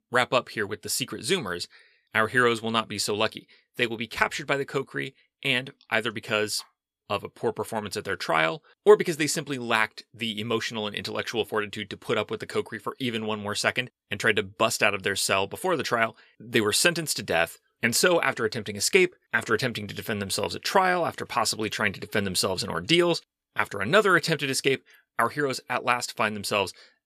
wrap up here with the secret zoomers our heroes will not be so lucky they will be captured by the kokri and either because of a poor performance at their trial, or because they simply lacked the emotional and intellectual fortitude to put up with the Kokri for even one more second and tried to bust out of their cell before the trial, they were sentenced to death. And so, after attempting escape, after attempting to defend themselves at trial, after possibly trying to defend themselves in ordeals, after another attempted escape, our heroes at last find themselves